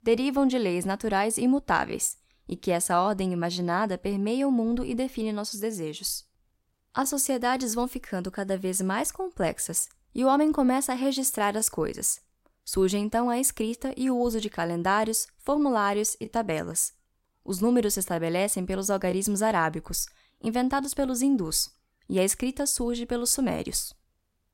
derivam de leis naturais imutáveis, e que essa ordem imaginada permeia o mundo e define nossos desejos. As sociedades vão ficando cada vez mais complexas e o homem começa a registrar as coisas. Surge então a escrita e o uso de calendários, formulários e tabelas. Os números se estabelecem pelos algarismos arábicos, inventados pelos hindus, e a escrita surge pelos sumérios.